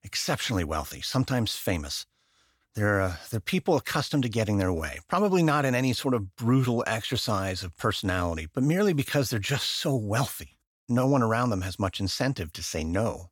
exceptionally wealthy, sometimes famous. They're uh, they're people accustomed to getting their way, probably not in any sort of brutal exercise of personality, but merely because they're just so wealthy. No one around them has much incentive to say no.